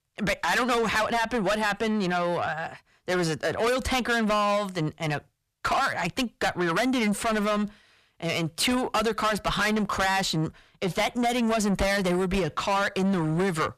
but I don't know how it happened. What happened? You know, uh, there was a, an oil tanker involved, and, and a car I think got rear-ended in front of him, and, and two other cars behind him crashed. And if that netting wasn't there, there would be a car in the river